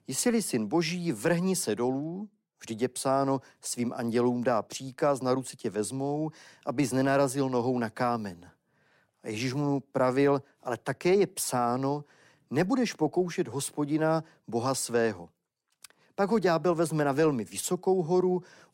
jsi li syn boží, vrhni se dolů, vždy je psáno, svým andělům dá příkaz, na ruce tě vezmou, aby nenarazil nohou na kámen. A Ježíš mu pravil, ale také je psáno, nebudeš pokoušet hospodina Boha svého. Pak ho ďábel vezme na velmi vysokou horu,